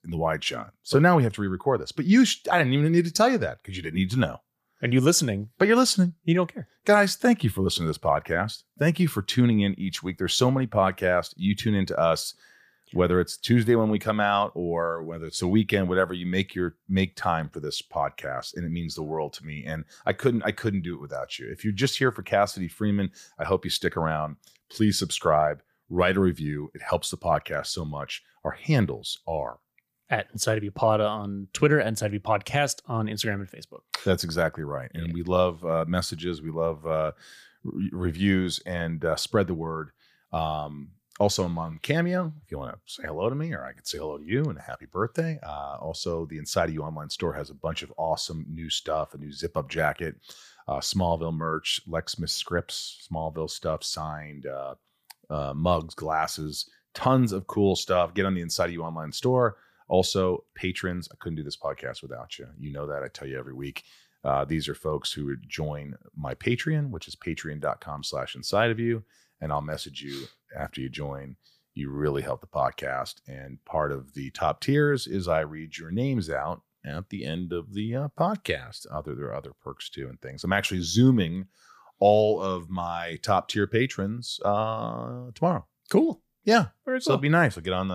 in the wide shot right. so now we have to re-record this but you sh- i didn't even need to tell you that because you didn't need to know and you listening but you're listening you don't care guys thank you for listening to this podcast thank you for tuning in each week there's so many podcasts you tune in to us whether it's Tuesday when we come out or whether it's a weekend, whatever you make your make time for this podcast. And it means the world to me. And I couldn't I couldn't do it without you. If you're just here for Cassidy Freeman, I hope you stick around. Please subscribe. Write a review. It helps the podcast so much. Our handles are at inside of your pod on Twitter and podcast on Instagram and Facebook. That's exactly right. And we love uh, messages. We love uh, re- reviews and uh, spread the word. Um, also, I'm on Cameo. If you want to say hello to me, or I could say hello to you and a happy birthday. Uh, also, the Inside of You online store has a bunch of awesome new stuff a new zip up jacket, uh, Smallville merch, Lexmas scripts, Smallville stuff signed, uh, uh, mugs, glasses, tons of cool stuff. Get on the Inside of You online store. Also, patrons, I couldn't do this podcast without you. You know that I tell you every week. Uh, these are folks who would join my Patreon, which is patreon.com/slash inside of you, and I'll message you after you join you really help the podcast and part of the top tiers is i read your names out at the end of the uh, podcast other uh, there are other perks too and things i'm actually zooming all of my top tier patrons uh, tomorrow cool yeah so cool. it'll be nice to get on